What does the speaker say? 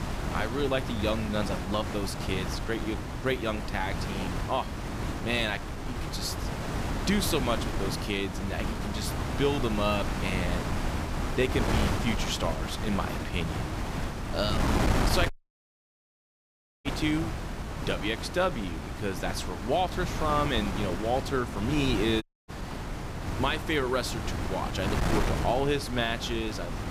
I really like the young guns. I love those kids. Great, great young tag team. Oh, man! I you could just do so much with those kids, and I, you could just build them up, and they can be future stars, in my opinion. Um, so I got me to WXW because that's where Walter's from, and you know, Walter for me is. My favorite wrestler to watch. I look forward to all his matches. I